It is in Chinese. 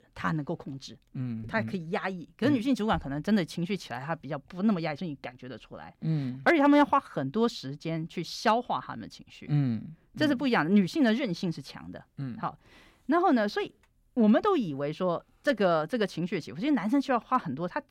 他能够控制，嗯，他可以压抑、嗯，可是女性主管可能真的情绪起来，他比较不那么压抑，所以你感觉得出来，嗯，而且他们要花很多时间去消化他们的情绪嗯，嗯，这是不一样的。女性的韧性是强的，嗯，好，然后呢，所以我们都以为说。这个这个情绪起伏，其实男生需要花很多，他